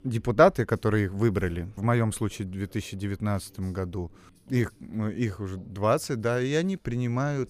депутаты, которые их выбрали, в моем случае в 2019 году, их, их уже 20, да, и они